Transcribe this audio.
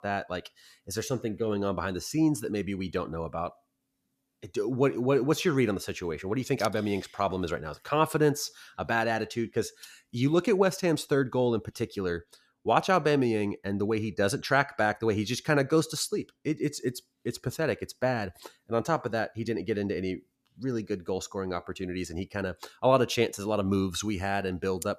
that, like is there something going on behind the scenes that maybe we don't know about? What, what what's your read on the situation? What do you think Aubameyang's problem is right now? Is it confidence? A bad attitude? Because you look at West Ham's third goal in particular. Watch Aubameyang and the way he doesn't track back. The way he just kind of goes to sleep. It, it's it's it's pathetic. It's bad. And on top of that, he didn't get into any really good goal scoring opportunities. And he kind of a lot of chances, a lot of moves we had and build up